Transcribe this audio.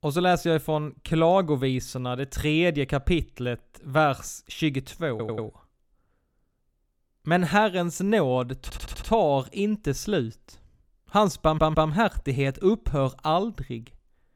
Och så läser jag ifrån Klagovisorna, det tredje kapitlet, vers 22. Men Herrens nåd tar inte slut. Hans barmhärtighet upphör aldrig.